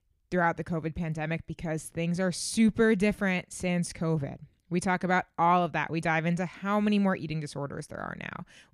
throughout the COVID pandemic because things are super different since COVID. We talk about all of that. We dive into how many more eating disorders there are now.